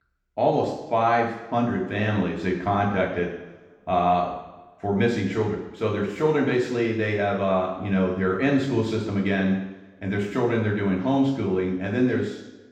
almost 500 families they've contacted uh, for missing children. So there's children basically they have uh, you know they're in the school system again, and there's children they're doing homeschooling, and then there's